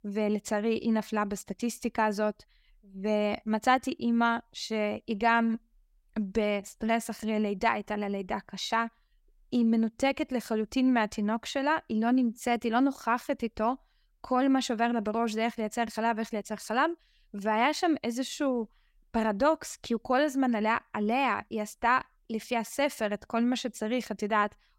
ולצערי היא נפלה בסטטיסטיקה הזאת. ומצאתי אימא שהיא גם בסטרס אחרי הלידה, הייתה לה לידה קשה. היא מנותקת לחלוטין מהתינוק שלה, היא לא נמצאת, היא לא נוכחת איתו. כל מה שעובר לה בראש זה איך לייצר חלב, איך לייצר חלב. והיה שם איזשהו פרדוקס, כי הוא כל הזמן עליה, עליה, היא עשתה לפי הספר את כל מה שצריך, את יודעת,